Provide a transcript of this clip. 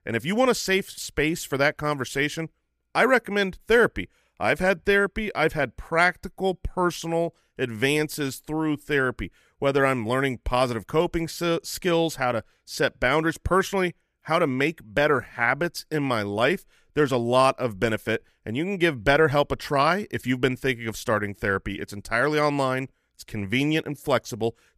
And if you want a safe space for that conversation, I recommend therapy. I've had therapy. I've had practical personal advances through therapy. Whether I'm learning positive coping skills, how to set boundaries personally, how to make better habits in my life, there's a lot of benefit. And you can give BetterHelp a try if you've been thinking of starting therapy. It's entirely online, it's convenient and flexible.